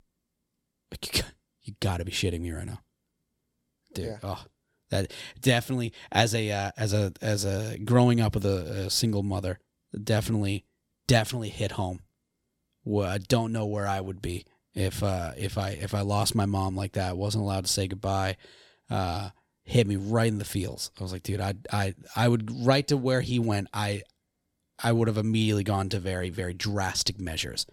but you, you gotta be shitting me right now dude yeah. oh that definitely as a uh, as a as a growing up with a, a single mother definitely definitely hit home Well i don't know where i would be if uh if i if i lost my mom like that wasn't allowed to say goodbye uh. Hit me right in the feels. I was like, dude, I, I, I would right to where he went. I, I would have immediately gone to very, very drastic measures.